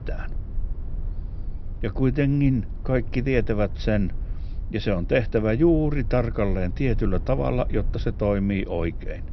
Ja kuitenkin kaikki tietävät sen, ja se on tehtävä juuri tarkalleen tietyllä tavalla, jotta se toimii oikein.